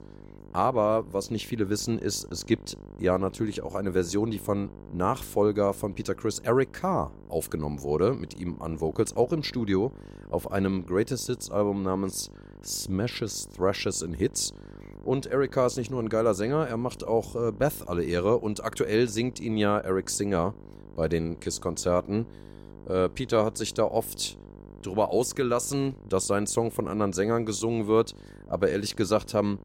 Aber was nicht viele wissen, ist, es gibt ja, natürlich auch eine Version, die von Nachfolger von Peter Chris, Eric Carr, aufgenommen wurde, mit ihm an Vocals, auch im Studio, auf einem Greatest Hits Album namens Smashes, Thrashes in Hits. Und Eric Carr ist nicht nur ein geiler Sänger, er macht auch äh, Beth alle Ehre und aktuell singt ihn ja Eric Singer bei den Kiss-Konzerten. Äh, Peter hat sich da oft drüber ausgelassen, dass sein Song von anderen Sängern gesungen wird, aber ehrlich gesagt haben